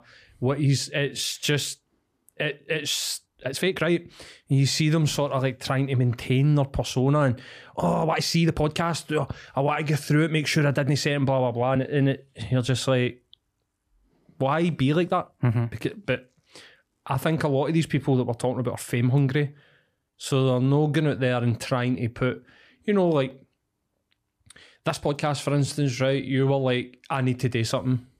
what he's, it's just, it, it's, it's fake, right? And you see them sort of like trying to maintain their persona, and oh, I want to see the podcast. I want to get through it, make sure I didn't say and blah blah blah, and and he'll just like, why be like that? Mm-hmm. Because, but. I think a lot of these people that we're talking about are fame hungry so they're no going out there and trying to put you know like this podcast for instance right you were like I need to do something